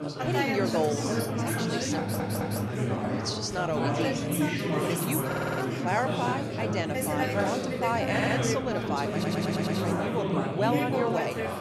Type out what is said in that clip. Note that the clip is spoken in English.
Look, hitting your goals is actually simple. It's just not always easy. But if you can clarify, identify, quantify, and solidify, my friend, you will be well on your way